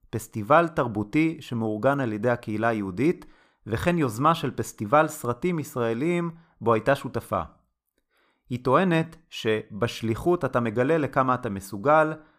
פסטיבל תרבותי שמאורגן על ידי הקהילה היהודית, וכן יוזמה של פסטיבל סרטים ישראליים בו הייתה שותפה. היא טוענת שבשליחות אתה מגלה לכמה אתה מסוגל,